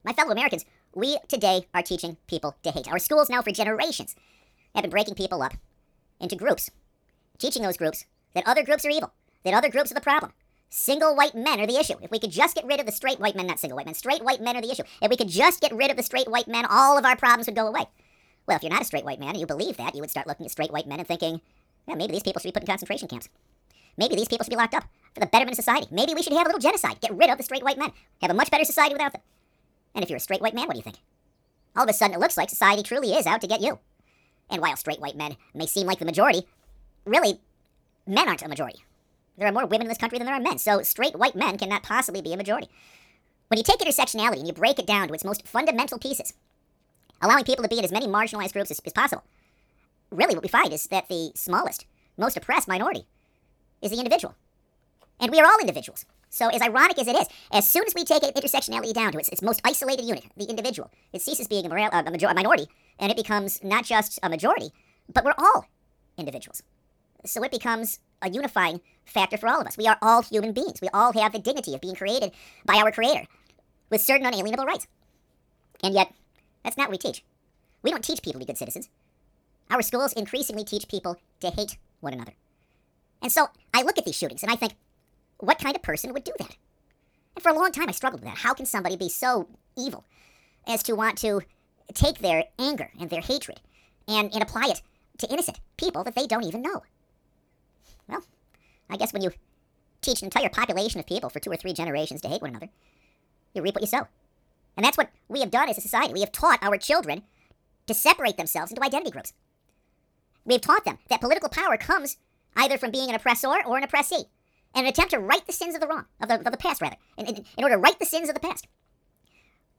My fellow Americans, we today are teaching people to hate. Our schools, now for generations, have been breaking people up into groups, teaching those groups that other groups are evil, that other groups are the problem. Single white men are the issue. If we could just get rid of the straight white men, not single white men. Straight white men are the issue. If we could just get rid of the straight white men, all of our problems would go away. Well, if you're not a straight white man and you believe that, you would start looking at straight white men and thinking, yeah, maybe these people should be put in concentration camps. Maybe these people should be locked up for the betterment of society. Maybe we should have a little genocide. Get rid of the straight white men. Have a much better society without them. And if you're a straight white man, what do you think? All of a sudden, it looks like society truly is out to get you. And while straight white men may seem like the majority, really, men aren't a majority. There are more women in this country than there are men, so straight white men cannot possibly be a majority. When you take intersectionality and you break it down to its most fundamental pieces, allowing people to be in as many marginalized groups as, as possible, really what we find is that the smallest, most oppressed minority is the individual. and we are all individuals. so as ironic as it is, as soon as we take a, intersectionality down to its its most isolated unit, the individual, it ceases being a, a, a majority, a minority and it becomes not just a majority, but we're all. Individuals. So it becomes a unifying factor for all of us. We are all human beings. We all have the dignity of being created by our Creator with certain unalienable rights. And yet, that's not what we teach. We don't teach people to be good citizens. Our schools increasingly teach people to hate one another. And so I look at these shootings and I think, what kind of person would do that? And for a long time, I struggled with that. How can somebody be so evil as to want to take their anger and their hatred and, and apply it to innocent people that they don't even know? Well, I guess when you teach an entire population of people for two or three generations to hate one another, you reap what you sow. And that's what we have done as a society. We have taught our children to separate themselves into identity groups. We have taught them that political power comes either from being an oppressor or an oppressee, and an attempt to right the sins of the wrong of the, of the past rather, in, in, in order to right the sins of the past.